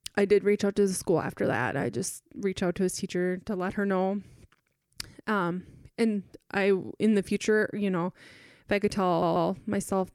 I did reach out to the school after that. I just reached out to his teacher to let her know. Um, and I in the future, you know, if I could tell myself